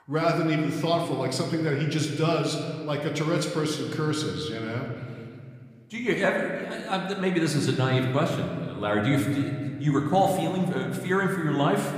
rather than even thoughtful, like something that he just does like a Tourette's person curses, you know? Do you ever, maybe this is a naive question, Larry. Do you, do you recall feeling, uh, fearing for your life